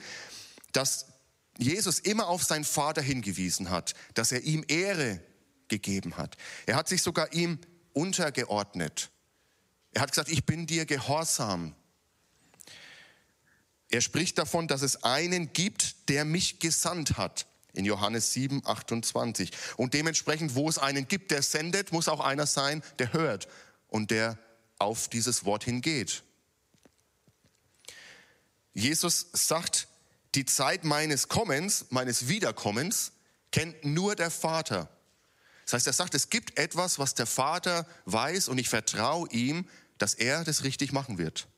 dass Jesus immer auf seinen Vater hingewiesen hat, dass er ihm Ehre gegeben hat. Er hat sich sogar ihm untergeordnet. Er hat gesagt, ich bin dir gehorsam. Er spricht davon, dass es einen gibt, der mich gesandt hat in Johannes 7, 28. Und dementsprechend, wo es einen gibt, der sendet, muss auch einer sein, der hört und der auf dieses Wort hingeht. Jesus sagt, die Zeit meines Kommens, meines Wiederkommens kennt nur der Vater. Das heißt, er sagt, es gibt etwas, was der Vater weiß und ich vertraue ihm, dass er das richtig machen wird.